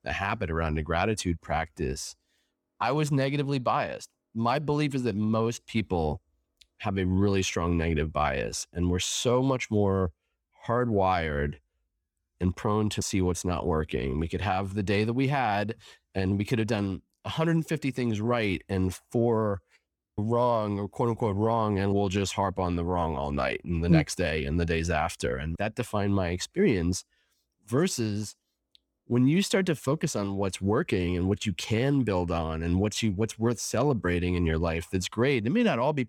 a habit around a gratitude practice. I was negatively biased. My belief is that most people have a really strong negative bias, and we're so much more hardwired and prone to see what's not working. We could have the day that we had, and we could have done 150 things right and four wrong, or quote unquote wrong, and we'll just harp on the wrong all night and the next day and the days after. And that defined my experience versus. When you start to focus on what's working and what you can build on and what's, you, what's worth celebrating in your life, that's great. It may not all be